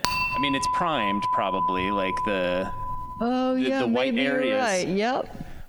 I mean, it's primed, probably, like the oh the, yeah, the white maybe you're areas. Right. Yep.